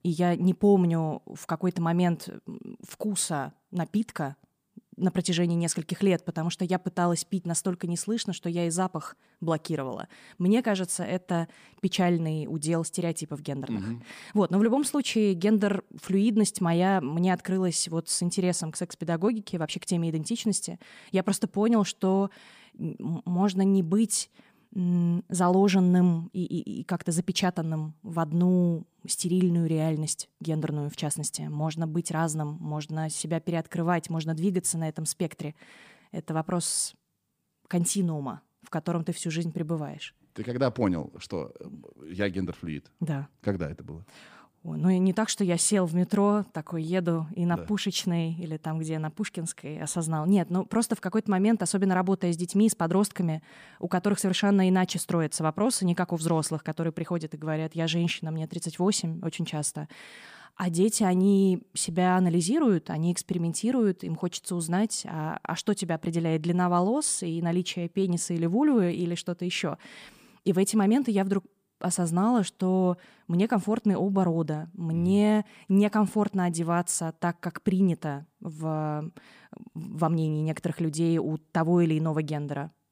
и я не помню в какой-то момент вкуса напитка на протяжении нескольких лет, потому что я пыталась пить настолько не слышно, что я и запах блокировала. Мне кажется, это печальный удел стереотипов гендерных. Mm-hmm. Вот. Но в любом случае, гендер-флюидность моя мне открылась вот с интересом к секс-педагогике вообще к теме идентичности. Я просто понял, что можно не быть заложенным и, и, и как-то запечатанным в одну стерильную реальность гендерную в частности. Можно быть разным, можно себя переоткрывать, можно двигаться на этом спектре. Это вопрос континуума, в котором ты всю жизнь пребываешь. Ты когда понял, что я гендерфлюид? Да. Когда это было? Ой, ну и не так, что я сел в метро, такой еду и на да. пушечной, или там, где на пушкинской, осознал. Нет, ну просто в какой-то момент, особенно работая с детьми, с подростками, у которых совершенно иначе строятся вопросы, не как у взрослых, которые приходят и говорят, я женщина, мне 38 очень часто. А дети, они себя анализируют, они экспериментируют, им хочется узнать, а, а что тебя определяет, длина волос и наличие пениса или вульвы, или что-то еще. И в эти моменты я вдруг... Осознала, что мне комфортны оба рода. мне mm-hmm. некомфортно одеваться так, как принято в, во мнении некоторых людей у того или иного гендера,